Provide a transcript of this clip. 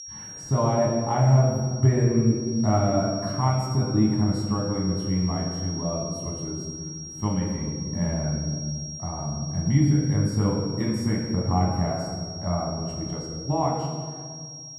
So i I have been uh constantly kind of struggling between my two loves which is filmmaking and um and music and so in sync the podcast um which we just launched